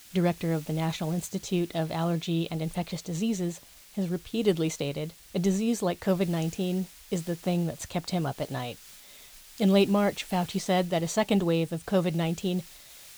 director of the National Institute of Allergy and Infectious Diseases, has repeatedly stated, a disease like COVID 19 is the thing that's kept him up at night. In late March, Fauci said that a second wave of COVID 19